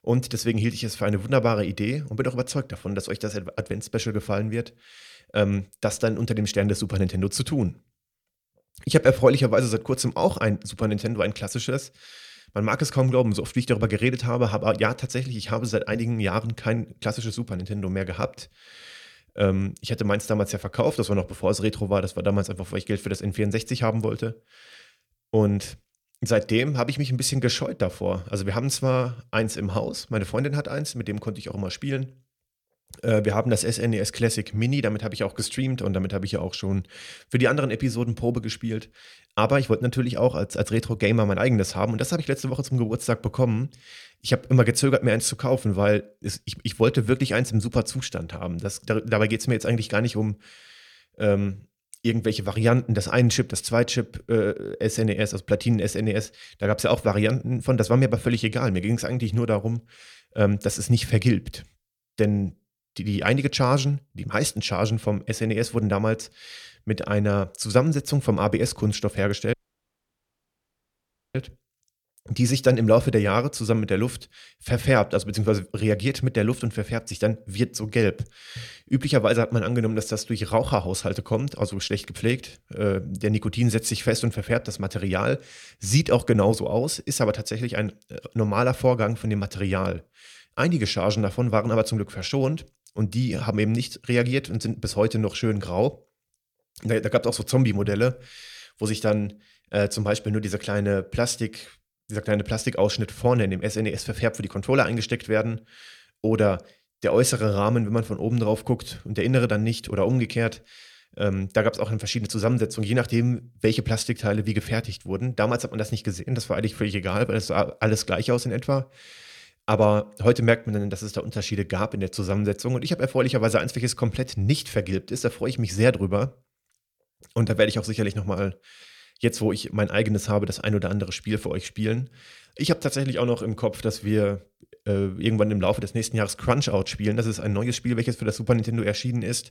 Und deswegen hielt ich es für eine wunderbare Idee und bin auch überzeugt davon, dass euch das Adventspecial gefallen wird, ähm, das dann unter dem Stern des Super Nintendo zu tun. Ich habe erfreulicherweise seit kurzem auch ein Super Nintendo, ein klassisches. Man mag es kaum glauben, so oft wie ich darüber geredet habe, habe ja tatsächlich, ich habe seit einigen Jahren kein klassisches Super Nintendo mehr gehabt. Ähm, ich hatte meins damals ja verkauft, das war noch, bevor es Retro war, das war damals einfach, weil ich Geld für das N64 haben wollte. Und seitdem habe ich mich ein bisschen gescheut davor. Also, wir haben zwar eins im Haus, meine Freundin hat eins, mit dem konnte ich auch immer spielen. Uh, wir haben das SNES Classic Mini, damit habe ich auch gestreamt und damit habe ich ja auch schon für die anderen Episoden Probe gespielt. Aber ich wollte natürlich auch als, als Retro Gamer mein eigenes haben und das habe ich letzte Woche zum Geburtstag bekommen. Ich habe immer gezögert, mir eins zu kaufen, weil es, ich, ich wollte wirklich eins im Superzustand haben. Das, da, dabei geht es mir jetzt eigentlich gar nicht um ähm, irgendwelche Varianten, das einen Chip, das zwei Chip äh, SNES, aus also Platinen SNES. Da gab es ja auch Varianten von, das war mir aber völlig egal. Mir ging es eigentlich nur darum, ähm, dass es nicht vergilbt. Denn die einige Chargen, die meisten Chargen vom SNES wurden damals mit einer Zusammensetzung vom ABS-Kunststoff hergestellt, die sich dann im Laufe der Jahre zusammen mit der Luft verfärbt, also beziehungsweise reagiert mit der Luft und verfärbt sich dann, wird so gelb. Üblicherweise hat man angenommen, dass das durch Raucherhaushalte kommt, also schlecht gepflegt. Der Nikotin setzt sich fest und verfärbt das Material, sieht auch genauso aus, ist aber tatsächlich ein normaler Vorgang von dem Material. Einige Chargen davon waren aber zum Glück verschont. Und die haben eben nicht reagiert und sind bis heute noch schön grau. Da, da gab es auch so Zombie-Modelle, wo sich dann äh, zum Beispiel nur dieser kleine Plastik, dieser kleine Plastikausschnitt vorne in dem SNES verfärbt für die Controller eingesteckt werden. Oder der äußere Rahmen, wenn man von oben drauf guckt und der innere dann nicht oder umgekehrt. Ähm, da gab es auch eine verschiedene Zusammensetzungen, je nachdem, welche Plastikteile wie gefertigt wurden. Damals hat man das nicht gesehen, das war eigentlich völlig egal, weil es sah alles gleich aus in etwa. Aber heute merkt man dann, dass es da Unterschiede gab in der Zusammensetzung. Und ich habe erfreulicherweise eins, welches komplett nicht vergilbt ist. Da freue ich mich sehr drüber. Und da werde ich auch sicherlich nochmal, jetzt wo ich mein eigenes habe, das ein oder andere Spiel für euch spielen. Ich habe tatsächlich auch noch im Kopf, dass wir äh, irgendwann im Laufe des nächsten Jahres Crunch Out spielen. Das ist ein neues Spiel, welches für das Super Nintendo erschienen ist.